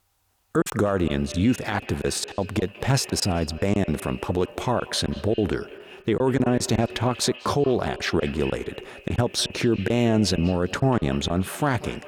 earth guardians youth activists help get pesticides banned from public parks in boulder they organize to have toxic coal ash regulated they help secure bans and moratoriums on fracking